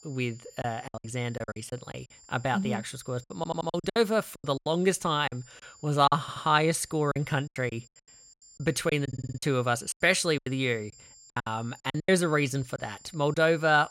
with uh, Alexander recently about mm-hmm. the actual scores, but Moldova for the longest time was our highest scoring country between the two of us, especially with you. Um, and there's a reason for that. Moldova